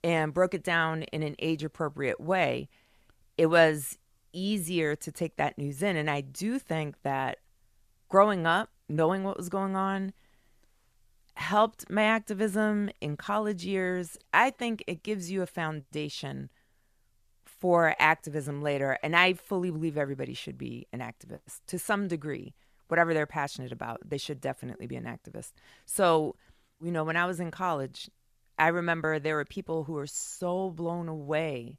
and broke it down in an age-appropriate way, it was easier to take that news in. And I do think that Growing up, knowing what was going on, helped my activism in college years. I think it gives you a foundation for activism later. And I fully believe everybody should be an activist to some degree, whatever they're passionate about, they should definitely be an activist. So, you know, when I was in college, I remember there were people who were so blown away